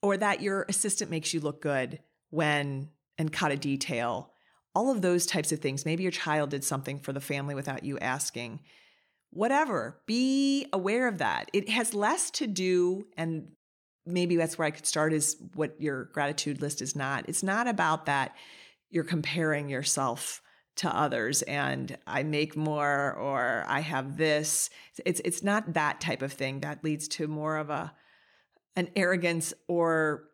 or that your assistant makes you look good when and cut a detail all of those types of things maybe your child did something for the family without you asking whatever be aware of that it has less to do and Maybe that's where I could start is what your gratitude list is not. It's not about that you're comparing yourself to others and I make more or I have this. It's, it's not that type of thing that leads to more of a, an arrogance or